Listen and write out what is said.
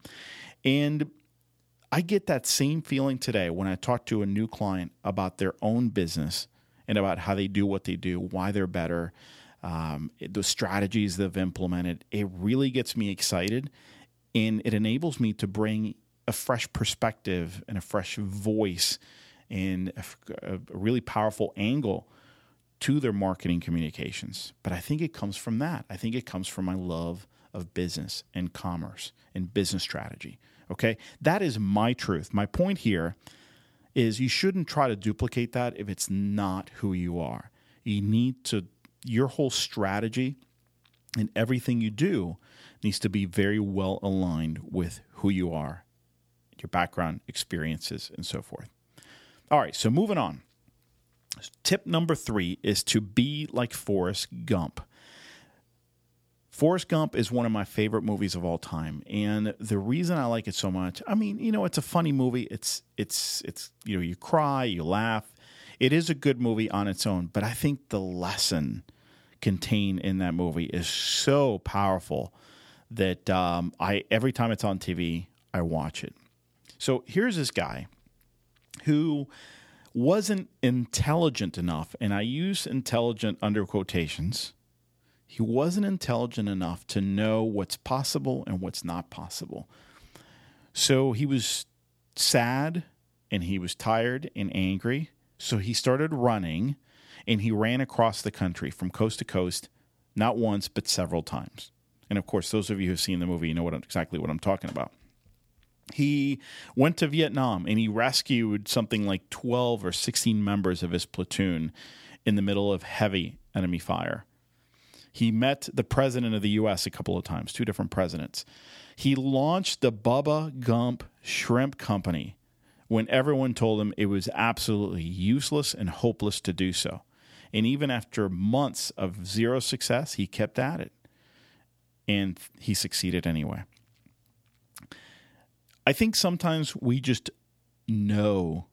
and i get that same feeling today when i talk to a new client about their own business and about how they do what they do why they're better um, the strategies they've implemented it really gets me excited and it enables me to bring a fresh perspective and a fresh voice and a, f- a really powerful angle to their marketing communications. But I think it comes from that. I think it comes from my love of business and commerce and business strategy. Okay. That is my truth. My point here is you shouldn't try to duplicate that if it's not who you are. You need to, your whole strategy and everything you do needs to be very well aligned with who you are, your background, experiences, and so forth. All right. So moving on. Tip number 3 is to be like Forrest Gump. Forrest Gump is one of my favorite movies of all time and the reason I like it so much, I mean, you know, it's a funny movie, it's it's it's you know, you cry, you laugh. It is a good movie on its own, but I think the lesson contained in that movie is so powerful that um I every time it's on TV, I watch it. So here's this guy who wasn't intelligent enough, and I use intelligent under quotations. He wasn't intelligent enough to know what's possible and what's not possible. So he was sad and he was tired and angry. So he started running and he ran across the country from coast to coast, not once, but several times. And of course, those of you who've seen the movie, you know what, exactly what I'm talking about. He went to Vietnam and he rescued something like 12 or 16 members of his platoon in the middle of heavy enemy fire. He met the president of the U.S. a couple of times, two different presidents. He launched the Bubba Gump Shrimp Company when everyone told him it was absolutely useless and hopeless to do so. And even after months of zero success, he kept at it. And he succeeded anyway. I think sometimes we just know